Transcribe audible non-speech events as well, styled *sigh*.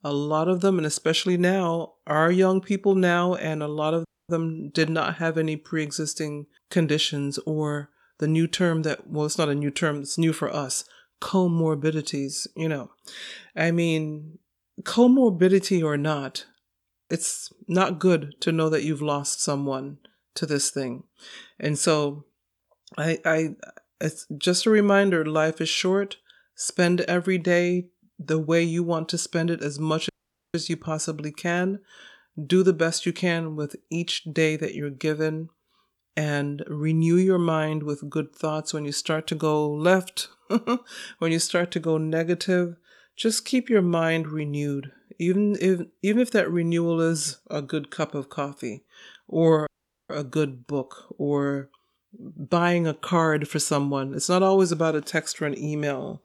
a lot of them and especially now are young people now and a lot of them did not have any pre-existing conditions or the new term that well it's not a new term it's new for us comorbidities you know i mean comorbidity or not it's not good to know that you've lost someone to this thing and so i i it's just a reminder life is short spend every day the way you want to spend it as much as you possibly can do the best you can with each day that you're given and renew your mind with good thoughts when you start to go left *laughs* when you start to go negative just keep your mind renewed even if even if that renewal is a good cup of coffee or a good book or buying a card for someone it's not always about a text or an email